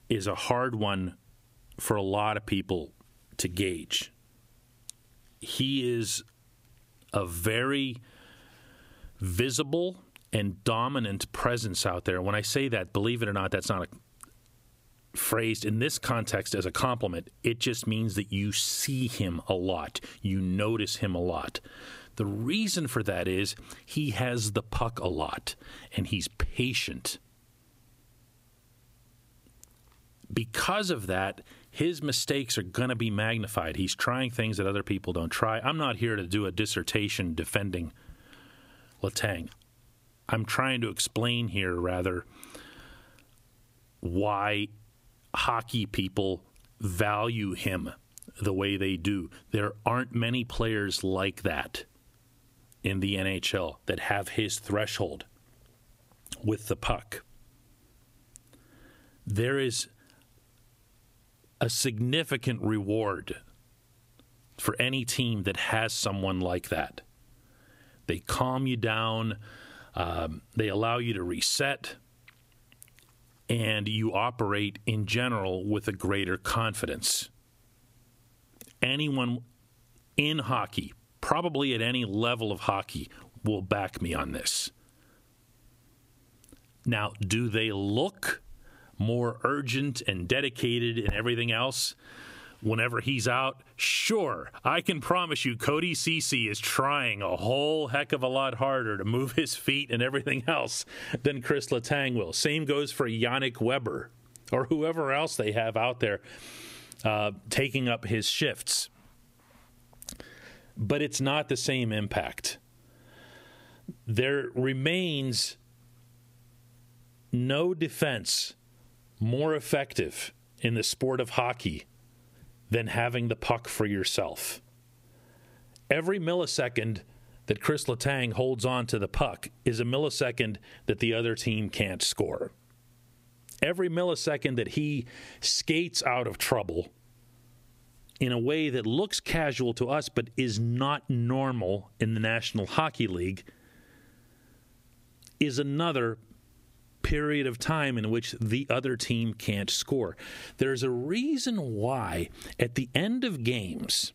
is a hard one for a lot of people to gauge. He is a very visible and dominant presence out there. When I say that, believe it or not, that's not a Phrased in this context as a compliment, it just means that you see him a lot, you notice him a lot. The reason for that is he has the puck a lot and he's patient because of that. His mistakes are going to be magnified, he's trying things that other people don't try. I'm not here to do a dissertation defending Latang, I'm trying to explain here rather why. Hockey people value him the way they do. There aren't many players like that in the NHL that have his threshold with the puck. There is a significant reward for any team that has someone like that. They calm you down, uh, they allow you to reset and you operate in general with a greater confidence anyone in hockey probably at any level of hockey will back me on this now do they look more urgent and dedicated in everything else Whenever he's out, sure, I can promise you Cody Cece is trying a whole heck of a lot harder to move his feet and everything else than Chris Letang will. Same goes for Yannick Weber or whoever else they have out there uh, taking up his shifts. But it's not the same impact. There remains no defense more effective in the sport of hockey than having the puck for yourself. Every millisecond that Chris Letang holds on to the puck is a millisecond that the other team can't score. Every millisecond that he skates out of trouble in a way that looks casual to us but is not normal in the National Hockey League is another period of time in which the other team can't score. There's a reason why, at the end of games